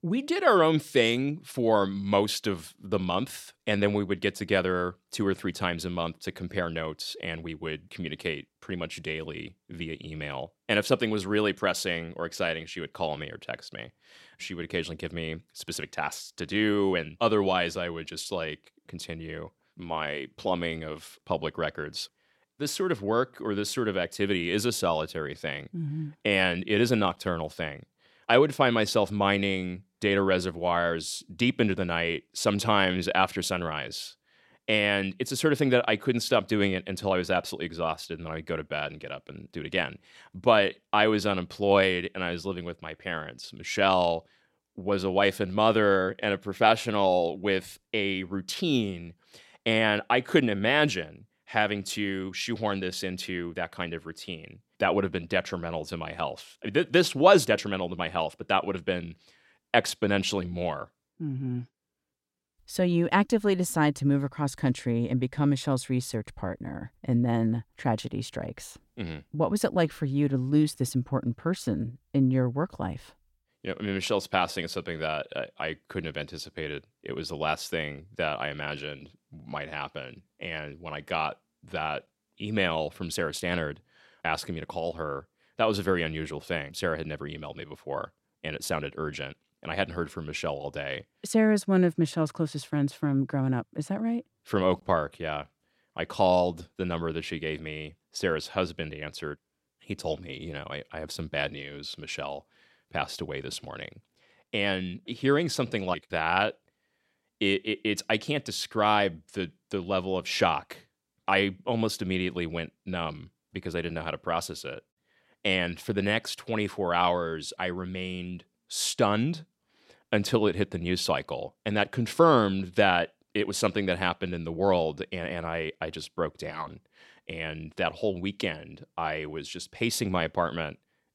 We did our own thing for most of the month. And then we would get together two or three times a month to compare notes. And we would communicate pretty much daily via email. And if something was really pressing or exciting, she would call me or text me. She would occasionally give me specific tasks to do. And otherwise, I would just like continue my plumbing of public records. This sort of work or this sort of activity is a solitary thing, mm-hmm. and it is a nocturnal thing. I would find myself mining data reservoirs deep into the night, sometimes after sunrise. And it's a sort of thing that I couldn't stop doing it until I was absolutely exhausted and then I'd go to bed and get up and do it again. But I was unemployed and I was living with my parents. Michelle was a wife and mother and a professional with a routine and I couldn't imagine having to shoehorn this into that kind of routine that would have been detrimental to my health. I mean, th- this was detrimental to my health, but that would have been exponentially more. Mm-hmm. So you actively decide to move across country and become Michelle's research partner, and then tragedy strikes. Mm-hmm. What was it like for you to lose this important person in your work life? You know, I mean, Michelle's passing is something that I, I couldn't have anticipated. It was the last thing that I imagined might happen. And when I got that email from Sarah Stannard, asking me to call her that was a very unusual thing Sarah had never emailed me before and it sounded urgent and I hadn't heard from Michelle all day Sarah is one of Michelle's closest friends from growing up is that right From Oak Park yeah I called the number that she gave me Sarah's husband answered he told me you know I, I have some bad news Michelle passed away this morning and hearing something like that it, it, it's I can't describe the the level of shock I almost immediately went numb because I didn't know how to process it. And for the next 24 hours, I remained stunned until it hit the news cycle. And that confirmed that it was something that happened in the world, and, and I, I just broke down. And that whole weekend, I was just pacing my apartment